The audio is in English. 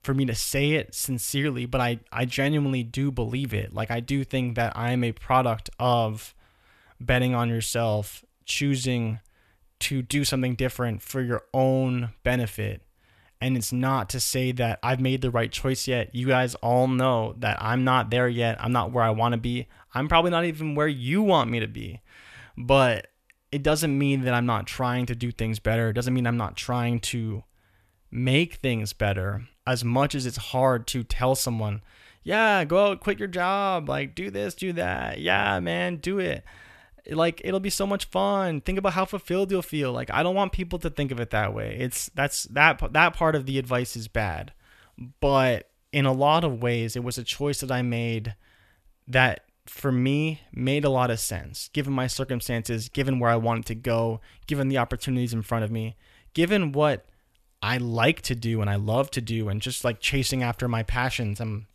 for me to say it sincerely but I I genuinely do believe it like I do think that I am a product of betting on yourself choosing to do something different for your own benefit and it's not to say that I've made the right choice yet you guys all know that I'm not there yet I'm not where I want to be I'm probably not even where you want me to be but it doesn't mean that I'm not trying to do things better it doesn't mean I'm not trying to make things better as much as it's hard to tell someone yeah go out quit your job like do this do that yeah man do it like it'll be so much fun think about how fulfilled you'll feel like i don't want people to think of it that way it's that's that, that part of the advice is bad but in a lot of ways it was a choice that i made that for me made a lot of sense given my circumstances given where i wanted to go given the opportunities in front of me given what I like to do and I love to do and just like chasing after my passions and